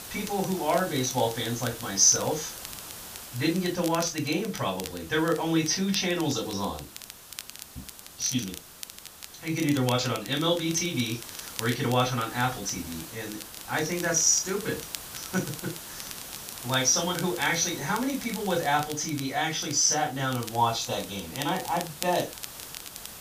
people who are baseball fans like myself didn't get to watch the game probably. There were only two channels it was on. Excuse me. You could either watch it on MLB TV or you could watch it on Apple TV, and I think that's stupid. like someone who actually, how many people with Apple TV actually sat down and watched that game? And I, I bet